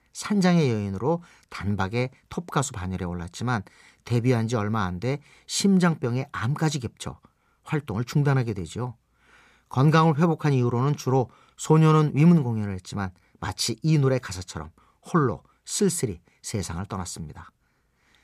산장의 여인으로 단박에 톱가수 반열에 올랐지만 데뷔한 지 얼마 안돼 심장병에 암까지 겹쳐 활동을 중단하게 되죠. 건강을 회복한 이후로는 주로 소녀는 위문공연을 했지만 마치 이 노래 가사처럼 홀로 쓸쓸히 세상을 떠났습니다.